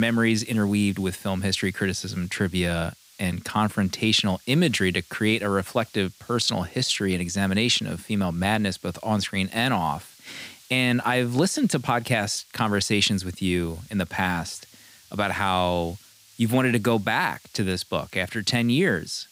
memories interweaved with film history, criticism, trivia, and confrontational imagery to create a reflective personal history and examination of female madness, both on screen and off. And I've listened to podcast conversations with you in the past about how. You've wanted to go back to this book after ten years,